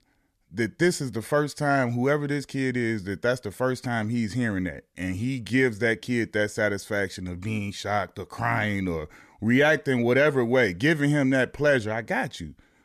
that this is the first time whoever this kid is that that's the first time he's hearing that and he gives that kid that satisfaction of being shocked or crying or reacting whatever way, giving him that pleasure. I got you.